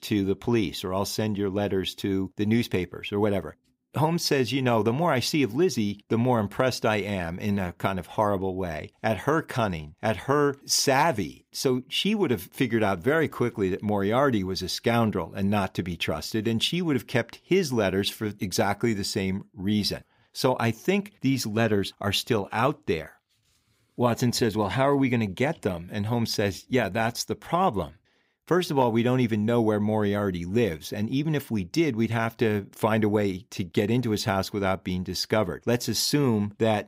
to the police, or I'll send your letters to the newspapers, or whatever. Holmes says, You know, the more I see of Lizzie, the more impressed I am in a kind of horrible way at her cunning, at her savvy. So she would have figured out very quickly that Moriarty was a scoundrel and not to be trusted, and she would have kept his letters for exactly the same reason. So I think these letters are still out there. Watson says, Well, how are we going to get them? And Holmes says, Yeah, that's the problem. First of all, we don't even know where Moriarty lives. And even if we did, we'd have to find a way to get into his house without being discovered. Let's assume that